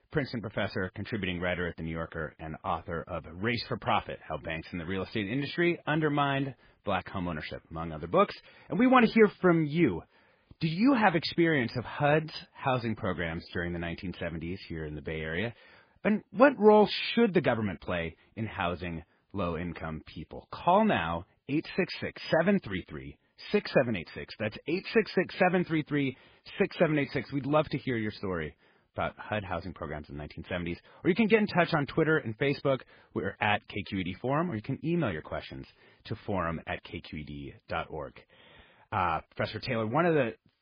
princeton professor contributing writer at the new yorker and author of race for profit how banks and the real estate industry undermined black Homeownership, among other books and we want to hear from you do you have experience of hud's housing programs during the 1970s here in the bay area and what role should the government play in housing low-income people call now 866-733- 6786. That's 866 6786. We'd love to hear your story about HUD housing programs in the 1970s. Or you can get in touch on Twitter and Facebook. We're at KQED Forum. Or you can email your questions to forum at kqed.org. Uh, Professor Taylor, one of the